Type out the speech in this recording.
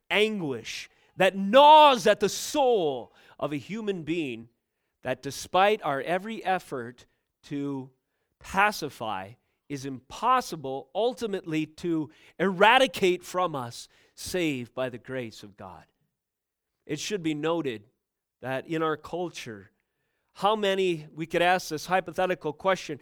anguish that gnaws at the soul of a human being, that despite our every effort to pacify, is impossible ultimately to eradicate from us saved by the grace of god it should be noted that in our culture how many we could ask this hypothetical question